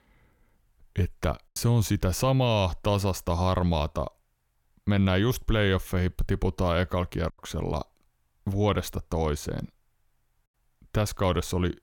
että se on sitä samaa tasasta harmaata. Mennään just playoffeihin tiputaan ekalla kierroksella vuodesta toiseen. Tässä kaudessa oli